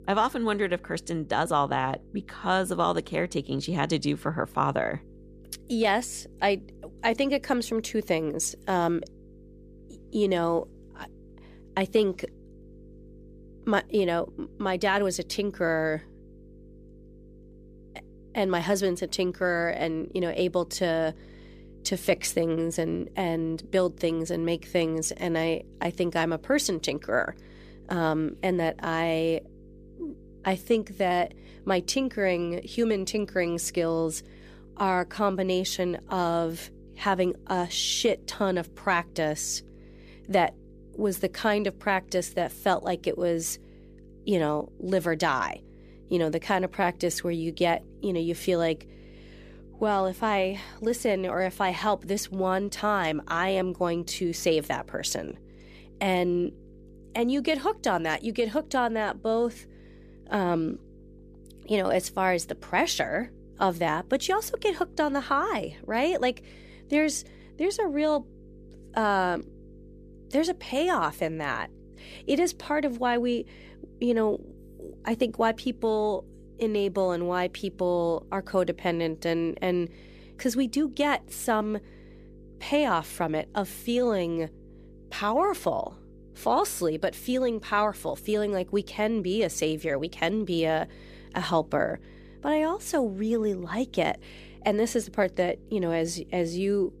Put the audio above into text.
i've often wondered if kirsten does all that because of all the caretaking she had to do for her father yes i, I think it comes from two things um, you know I, I think my you know my dad was a tinkerer and my husband's a tinkerer, and you know, able to to fix things and, and build things and make things. And I, I think I'm a person tinkerer, um, and that I I think that my tinkering, human tinkering skills, are a combination of having a shit ton of practice that was the kind of practice that felt like it was, you know, live or die you know the kind of practice where you get you know you feel like well if i listen or if i help this one time i am going to save that person and and you get hooked on that you get hooked on that both um you know as far as the pressure of that but you also get hooked on the high right like there's there's a real uh, there's a payoff in that it is part of why we you know I think why people enable and why people are codependent, and because and, we do get some payoff from it of feeling powerful, falsely, but feeling powerful, feeling like we can be a savior, we can be a a helper. But I also really like it. And this is the part that, you know, as, as you